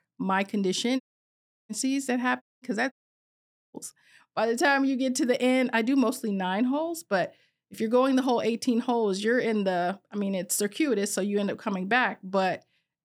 my condition emergencies that happen because that's holes. By the time you get to the end, I do mostly nine holes, but if you're going the whole 18 holes, you're in the I mean, it's circuitous, so you end up coming back, but